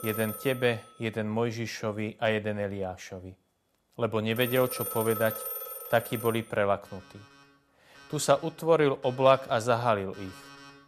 jeden tebe, jeden Mojžišovi a jeden Eliášovi. Lebo nevedel, čo povedať, takí boli prelaknutí. Tu sa utvoril oblak a zahalil ich.